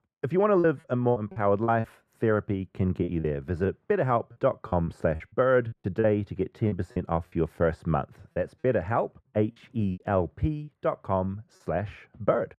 If you want to live a more empowered life, therapy can get you there. Visit betterhelp.com bird today to get ten percent off your first month. That's betterhelp.com help, slash bird.